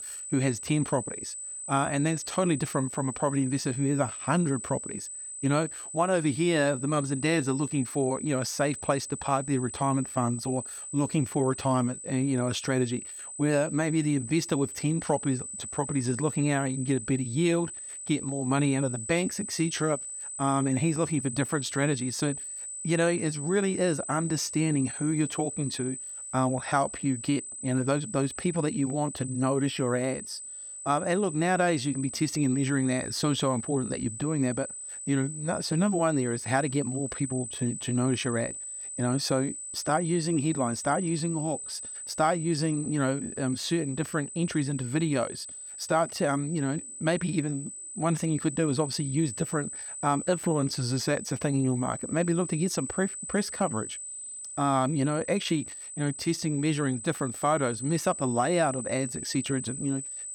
who has 10 properties. Uh, and that's totally different from a property investor who has 100 properties. You know, one over here, the mums and dads are looking for, you know, a safe place to park their retirement funds or looking for retirement and, you know, a strategy where maybe the investor with 10 properties to properties is looking out you can get a better yield, get more money out of the banks, et cetera. Um, and he's looking for different strategies. So, you know, it really is understanding who you're talking to uh, will help you get you know those those people that you want to notice your ads. Um, and look, nowadays you can be testing and measuring that. It's so so important that you're doing that. But you know, not, so number one there is how to get more people to to notice your ad. You know, so start using headlines, start using hooks, start using you know um, certain different entries into videos. Start to um, you know maybe even. One thing you could do is obviously use different um, influences as so that's a thing in your market. Maybe look to get some pre- press coverage. Um, you know, actually, you know, testing, measuring different photos, mess up the layout of ads, etc. you know,